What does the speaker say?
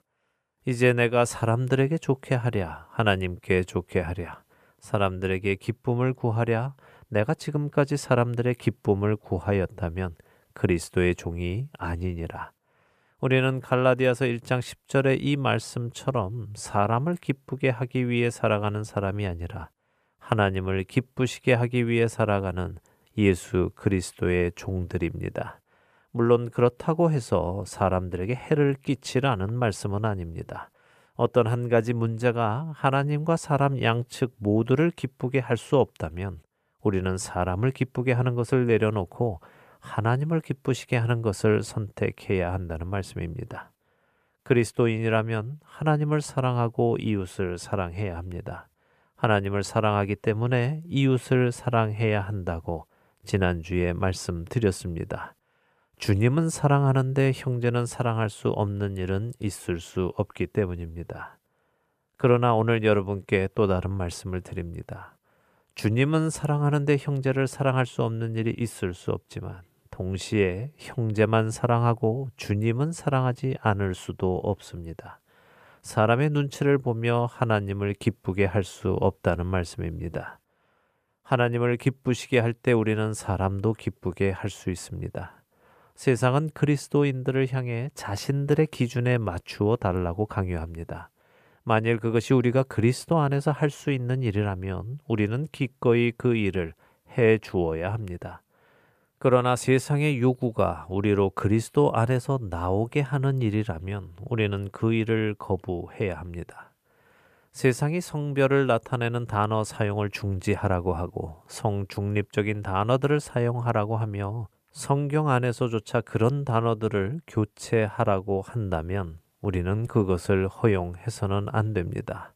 이제 내가 사람들에게 좋게 하랴, 하나님께 좋게 하랴, 사람들에게 기쁨을 구하랴, 내가 지금까지 사람들의 기쁨을 구하였다면 그리스도의 종이 아니니라. 우리는 갈라디아서 1장 10절의 이 말씀처럼 사람을 기쁘게 하기 위해 살아가는 사람이 아니라 하나님을 기쁘시게 하기 위해 살아가는 예수 그리스도의 종들입니다. 물론 그렇다고 해서 사람들에게 해를 끼치라는 말씀은 아닙니다. 어떤 한 가지 문제가 하나님과 사람 양측 모두를 기쁘게 할수 없다면 우리는 사람을 기쁘게 하는 것을 내려놓고 하나님을 기쁘시게 하는 것을 선택해야 한다는 말씀입니다. 그리스도인이라면 하나님을 사랑하고 이웃을 사랑해야 합니다. 하나님을 사랑하기 때문에 이웃을 사랑해야 한다고. 지난주에 말씀드렸습니다. 주님은 사랑하는데 형제는 사랑할 수 없는 일은 있을 수 없기 때문입니다. 그러나 오늘 여러분께 또 다른 말씀을 드립니다. 주님은 사랑하는데 형제를 사랑할 수 없는 일이 있을 수 없지만 동시에 형제만 사랑하고 주님은 사랑하지 않을 수도 없습니다. 사람의 눈치를 보며 하나님을 기쁘게 할수 없다는 말씀입니다. 하나님을 기쁘시게 할때 우리는 사람도 기쁘게 할수 있습니다. 세상은 그리스도인들을 향해 자신들의 기준에 맞추어 달라고 강요합니다. 만일 그것이 우리가 그리스도 안에서 할수 있는 일이라면 우리는 기꺼이 그 일을 해 주어야 합니다. 그러나 세상의 요구가 우리로 그리스도 안에서 나오게 하는 일이라면 우리는 그 일을 거부해야 합니다. 세상이 성별을 나타내는 단어 사용을 중지하라고 하고 성중립적인 단어들을 사용하라고 하며 성경 안에서조차 그런 단어들을 교체하라고 한다면 우리는 그것을 허용해서는 안 됩니다.